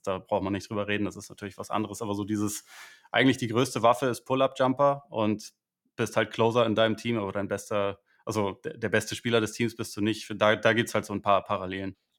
da braucht man nicht drüber reden, das ist natürlich was anderes, aber so dieses eigentlich die größte Waffe ist Pull-Up-Jumper und bist halt closer in deinem Team, aber dein bester, also der beste Spieler des Teams bist du nicht. Da, da gibt es halt so ein paar Parallelen.